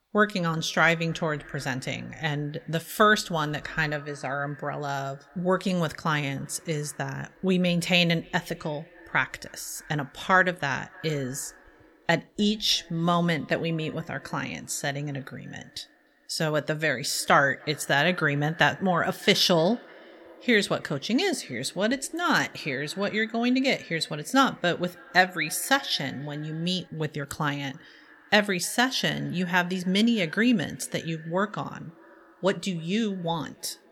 Working on striving towards presenting. And the first one that kind of is our umbrella of working with clients is that we maintain an ethical practice. And a part of that is at each moment that we meet with our clients, setting an agreement. So at the very start, it's that agreement that more official here's what coaching is, here's what it's not, here's what you're going to get, here's what it's not. But with every session when you meet with your client, Every session, you have these mini agreements that you work on. What do you want